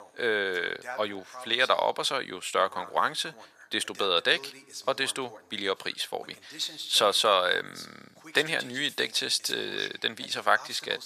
og jo flere der opser så jo større konkurrence desto bedre dæk og desto billigere pris får vi. Så så øh, den her nye dæktest øh, den viser faktisk